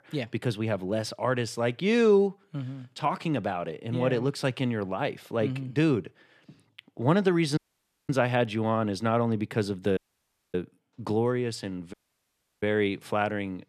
Yeah. Because we have less artists like you mm-hmm. talking about it and yeah. what it looks like in your life. Like, mm-hmm. dude. One of the reasons I had you on is not only because of the glorious and very flattering